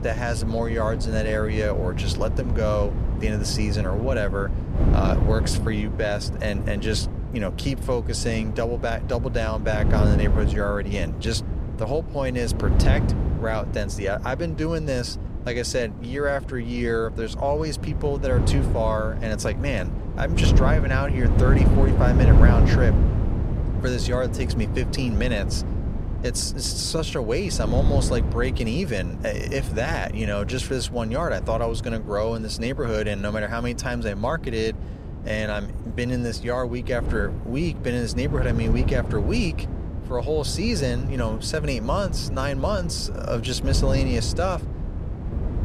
that has more yards in that area, or just let them go at the end of the season or whatever uh, works for you best. And and just you know keep focusing, double back, double down back on the neighborhoods you're already in. Just the whole point is protect route density. I, I've been doing this. Like I said, year after year, there's always people that are too far. And it's like, man, I'm just driving out here 30, 45 minute round trip for this yard that takes me 15 minutes. It's, it's such a waste. I'm almost like breaking even, if that, you know, just for this one yard. I thought I was going to grow in this neighborhood. And no matter how many times I marketed and i am been in this yard week after week, been in this neighborhood, I mean, week after week for a whole season, you know, seven, eight months, nine months of just miscellaneous stuff.